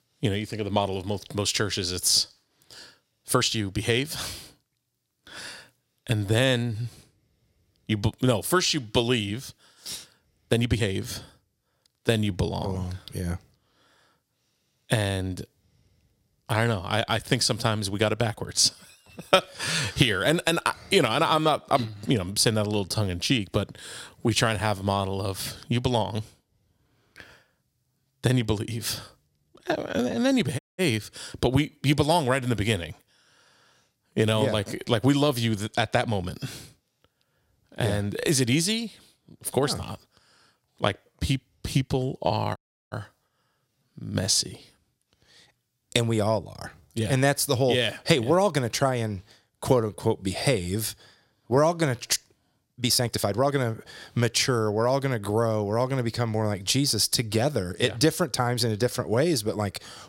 you know, you think of the model of most, most churches. it's first you behave, and then you be, no, first you believe, then you behave. Then you belong. belong. Yeah. And I don't know. I, I think sometimes we got it backwards here. And, and I, you know, and I'm not, I'm, you know, I'm saying that a little tongue in cheek, but we try to have a model of you belong, then you believe, and, and then you behave. But we, you belong right in the beginning. You know, yeah. like, like we love you th- at that moment. and yeah. is it easy? Of course yeah. not. Like pe- people are messy and we all are yeah and that's the whole yeah. hey yeah. we're all gonna try and quote unquote behave we're all gonna tr- be sanctified we're all gonna mature we're all gonna grow we're all gonna become more like jesus together yeah. at different times and in different ways but like